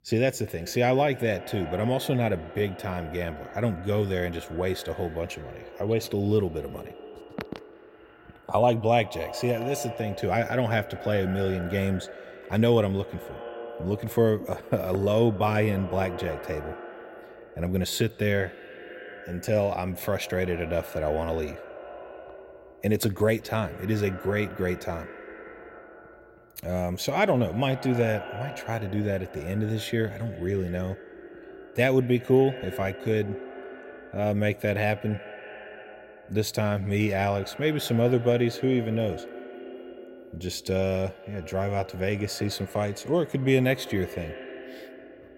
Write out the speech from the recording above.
See, that's the thing. See, I like that too, but I'm also not a big time gambler. I don't go there and just waste a whole bunch of money. I waste a little bit of money. I like blackjack. See, that's the thing too. I, I don't have to play a million games. I know what I'm looking for. I'm looking for a, a low buy in blackjack table, and I'm going to sit there until I'm frustrated enough that I want to leave. And it's a great time. It is a great, great time. Um, so I don't know. Might do that. Might try to do that at the end of this year. I don't really know. That would be cool if I could uh, make that happen. This time, me, Alex, maybe some other buddies. Who even knows? Just uh, yeah, drive out to Vegas, see some fights, or it could be a next year thing.